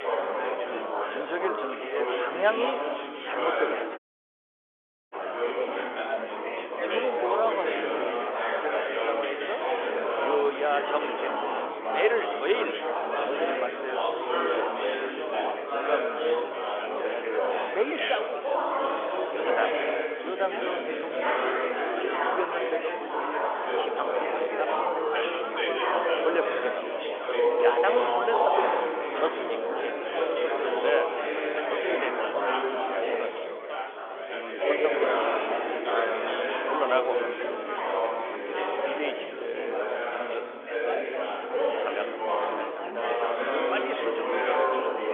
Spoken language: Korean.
윤석열 정부의 방향이 잘못되고 있어요. 음. 지금은 뭐라고 하더라도 국회를 정상화해서 요야정 대통령이 매일 매일 머리를 맞대고 경제 물가 문제에 집중을 해야 되는데 매일 싸우고 있지 않습니까 음. 여당은 여당대로 대통령이 선거 이겼는데도 불구하고 지방선거에 압승을 했는데도 불구하고 권력투쟁하고 있고 야당은 본래 싸우는 겁니다 졌으니까 네. 예 그런데 어떻게 됐든 저는 이 권성동 대행이 물러나고 음. 어, 비대위 체제로 가는 것은 잘 간다, 잘 간다. 네, 그리고 빨리 수습해줘야 된다